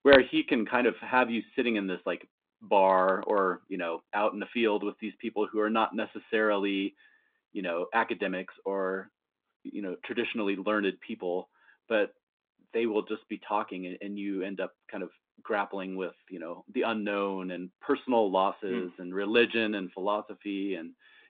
where he can kind of have you sitting in this like bar, or you know, out in the field with these people who are not necessarily, you know, academics or, you know, traditionally learned people, but they will just be talking, and you end up kind of grappling with, you know, the unknown and personal losses mm. and religion and philosophy and.